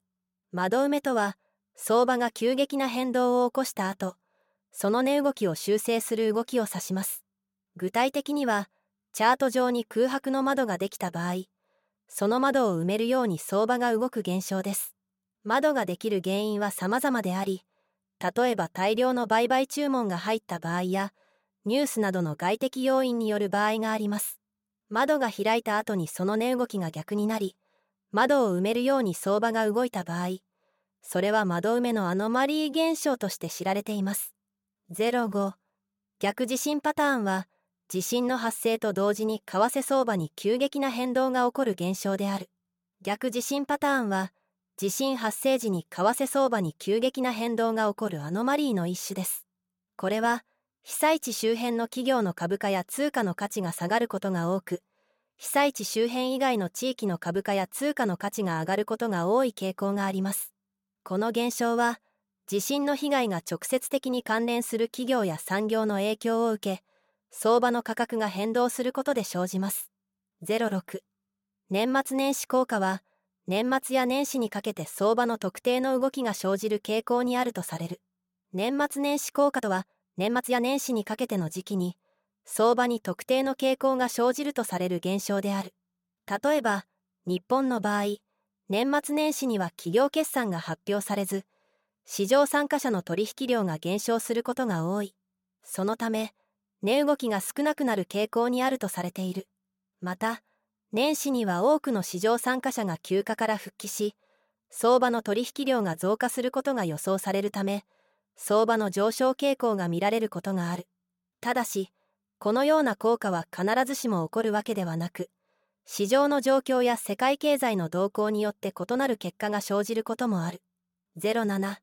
。窓埋めとは、相場が急激な変動を起こした後、その値動きを修正する動きを指します。具体的には、チャート上に空白の窓ができた場合、その窓を埋めるように相場が動く現象です。窓ができる原因は様々であり、例えば大量の売買注文が入った場合や、ニュースなどの外的要因による場合があります。窓が開いた後にその値動きが逆になり、窓を埋めるように相場が動いた場合、それは窓埋めのアノマリー現象として知られています。05、逆地震パターンは、地震の発生と同時に為替相場に急激な変動が起こる現象である。逆地震パターンは地震発生時に為替相場に急激な変動が起こるアノマリーの一種です。これは被災地周辺の企業の株価や通貨の価値が下がることが多く、被災地周辺以外の地域の株価や通貨の価値が上がることが多い傾向があります。この現象は地震の被害が直接的に関連する企業や産業の影響を受け、相場の価格が変動することで生じます。06年末年始効果は年末や年始にかけて相場の特定の動きが生じる傾向にあるとされる。年末年始効果とは年末や年始にかけての時期に相場に特定の傾向が生じるとされる現象である。例えば日本の場合年末年始には企業決算が発表されず市場参加者の取引量が減少することが多い。そのため値動きが少なくなる傾向にあるとされている。また、年始には多くの市場参加者が休暇から復帰し、相場の取引量が増加することが予想されるため、相場の上昇傾向が見られることがある。ただし、このような効果は必ずしも起こるわけではなく、市場の状況や世界経済の動向によって異なる結果が生じることもある。